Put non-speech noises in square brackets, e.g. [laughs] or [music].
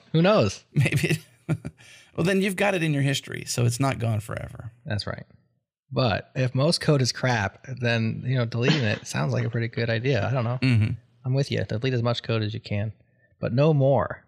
Who knows? Maybe. well then you've got it in your history so it's not gone forever that's right but if most code is crap then you know deleting it [laughs] sounds like a pretty good idea i don't know mm-hmm. i'm with you delete as much code as you can but no more